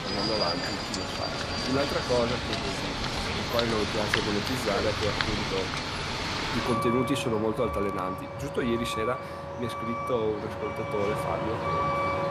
andando avanti chi lo sa. Un'altra cosa che mi, per quale non mi piace monetizzare è che è appunto... I contenuti sono molto altalenanti. Giusto ieri sera mi ha scritto un ascoltatore, Fabio, che